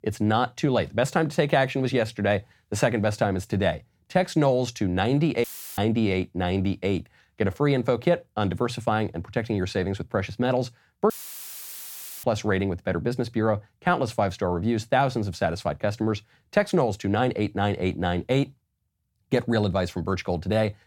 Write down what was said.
It's not too late. The best time to take action was yesterday. The second best time is today. Text Knowles to 989898. Get a free info kit on diversifying and protecting your savings with precious metals. Birch rating with Better Business Bureau, countless five star reviews, thousands of satisfied customers. Text Knowles to 989898. Get real advice from Birch Gold today.